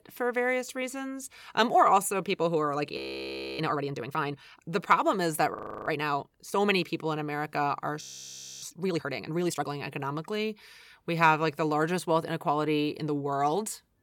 for various reasons, um, or also people who are like in it already and doing fine. The problem is that right now, so many people in America are really hurting and really struggling economically. We have like the largest wealth inequality in the world.